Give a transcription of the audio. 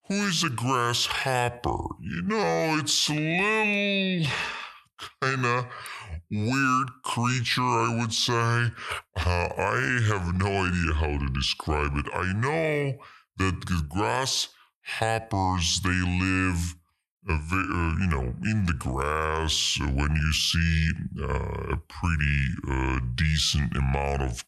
who is a grasshopper you know it's a little kind of weird creature I would say uh, I have no idea how to describe it I know that the grasshoppers they live uh, you know in the grass so when you see uh, a pretty uh, decent amount of